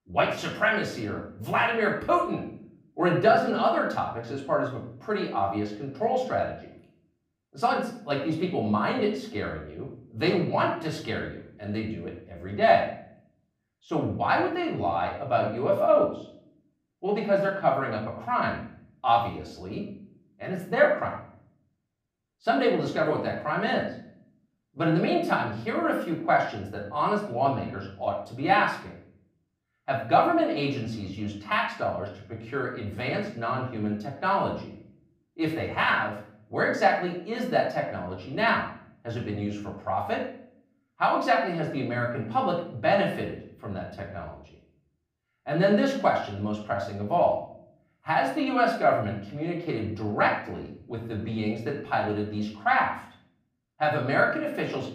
white supremacy or Vladimir Putin or a dozen other topics as part of a pretty obvious control strategy. It's not like these people mind it scaring you, they want to scare you and they do it every day. So, why would they lie about UFOs? Well, because they're covering up a crime, obviously, and it's their crime. Someday we'll discover what that crime is. But in the meantime, here are a few questions that honest lawmakers ought to be asking Have government agencies used tax dollars to procure advanced non human technology? If they have, where exactly is that technology now? Has it been used for profit? How exactly has the American public benefited from that technology? And then, this question, the most pressing of all Has the US government communicated directly with the beings that piloted these craft? Have American officials